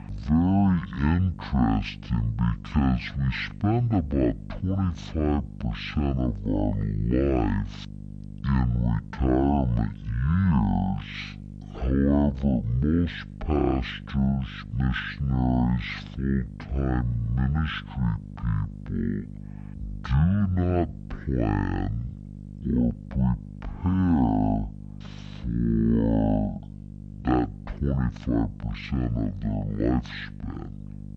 very interesting because we spend about 25% of our life in retirement years however most pastors missionaries full-time ministry people do not plan or prepare for that 25% of their lifespan.